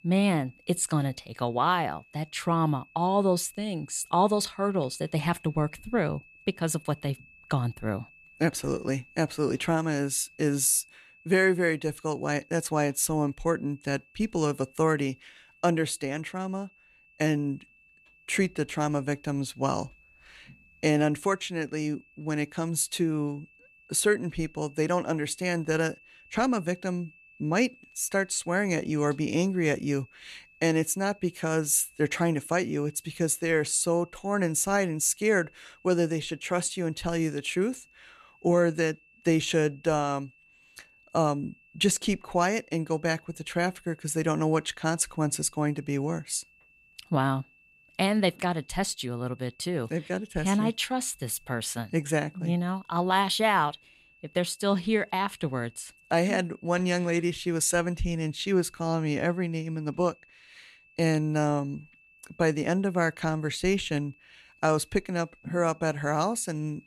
man, it's going to take a while. That trauma, all those things, all those hurdles that they have to work through because of what they've gone through absolutely absolutely trauma is is very very difficult why that's why it's so important that people of authority understand trauma and treat the trauma victims well and unfortunately when it comes to certain people they don't understand that a trauma victim might start swearing at you or be angry at you and it's not because they're trying to fight you it's because they're so torn inside and scared whether they should trust you and tell you the truth or that they should um, um, just keep quiet and go back with the trafficker because they don't know which consequence is going to be worse. Wow. And they've got to test you a little bit, too. They've got to test you. Can me. I trust this person? Exactly. You know, I'll lash out if they're still here afterwards. I had one young lady, she was 17, and she was calling me every name in the book. And um, by the end of our conversation, I was picking up her up at her house, and